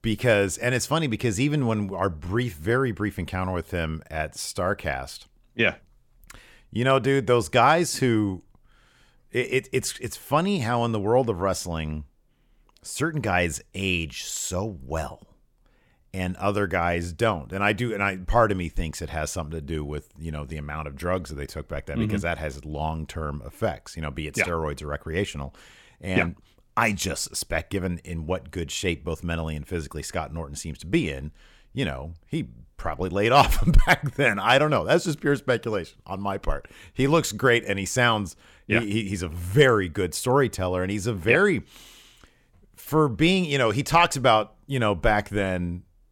Because and it's funny because even when our brief, very brief encounter with him at Starcast, yeah, you know, dude, those guys who it, it it's it's funny how in the world of wrestling. Certain guys age so well and other guys don't. And I do. And I part of me thinks it has something to do with, you know, the amount of drugs that they took back then Mm -hmm. because that has long term effects, you know, be it steroids or recreational. And I just suspect, given in what good shape both mentally and physically Scott Norton seems to be in, you know, he probably laid off back then. I don't know. That's just pure speculation on my part. He looks great and he sounds, he's a very good storyteller and he's a very. For being, you know, he talks about, you know, back then,